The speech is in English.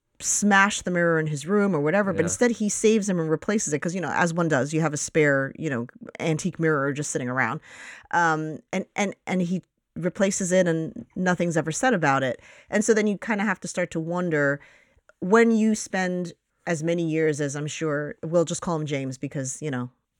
smashed the mirror in his room or whatever. Yeah. But instead he saves him and replaces it because, you know, as one does, you have a spare, you know, antique mirror just sitting around Um. and, and, and he replaces it and nothing's ever said about it. And so then you kind of have to start to wonder when you spend as many years as I'm sure, we'll just call him James because, you know,